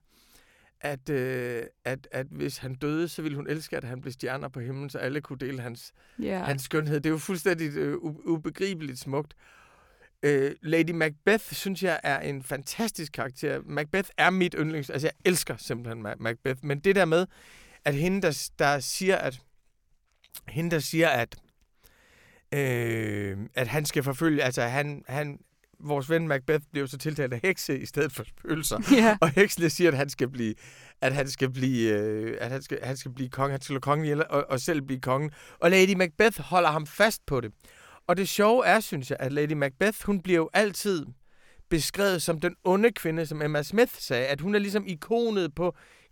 at øh, at, at hvis han døde, så vil hun elske, at han blev stjerner på himlen, så alle kunne dele hans, yeah. hans skønhed. Det er jo fuldstændig øh, u- ubegribeligt smukt. Øh, Lady Macbeth, synes jeg er en fantastisk karakter. Macbeth er mit yndlings. Altså jeg elsker simpelthen Macbeth. Men det der med, at hende, der der siger, at hende, der siger, at, øh, at han skal forfølge... Altså, han, han vores ven Macbeth bliver så tiltalt af hekse i stedet for spøgelser. Ja. Og hekse siger, at han skal blive at han skal blive øh, at han skal han skal blive konge han skal konge og, og selv blive kongen og Lady Macbeth holder ham fast på det og det sjove er synes jeg at Lady Macbeth hun bliver jo altid beskrevet som den onde kvinde som Emma Smith sagde at hun er ligesom ikonet på